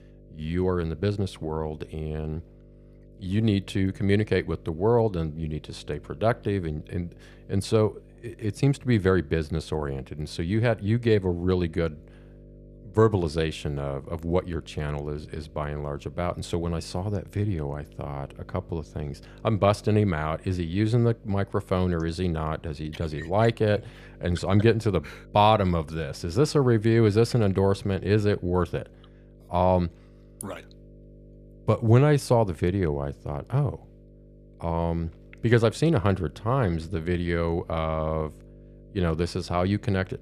you are in the business world and you need to communicate with the world and you need to stay productive and and, and so it, it seems to be very business oriented and so you had you gave a really good verbalization of of what your channel is is by and large about and so when i saw that video i thought a couple of things i'm busting him out is he using the microphone or is he not does he does he like it and so i'm getting to the bottom of this is this a review is this an endorsement is it worth it um right but when i saw the video i thought oh um because i've seen a hundred times the video of you know this is how you connect it